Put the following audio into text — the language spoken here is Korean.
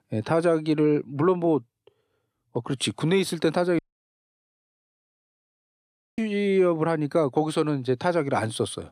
타자기를, 물론 뭐, 어, 그렇지. 군에 있을 땐 타자기 취업을 하니까 거기서는 이제 타자기를 안 썼어요.